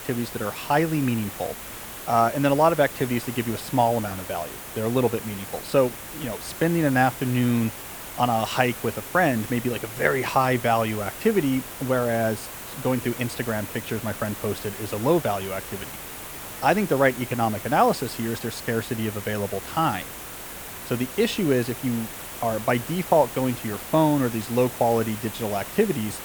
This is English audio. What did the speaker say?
that are highly meaningful uh, and then a lot of activities that give you a small amount of value. they're a little bit meaningful. So you know, spending an afternoon, on a hike with a friend maybe like a very high value activity whereas going through instagram pictures my friend posted is a low value activity i think the right economic analysis here is their scarcity of available time so the issue is if you are by default going to your phone or these low quality digital activities